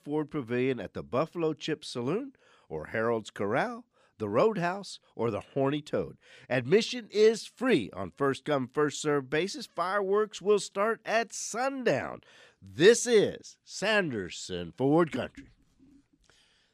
Ford Pavilion at the Buffalo Chip Saloon or Harold's Corral. The Roadhouse or the Horny Toad. Admission is free on first come, first served basis. Fireworks will start at sundown. This is Sanderson Ford Country.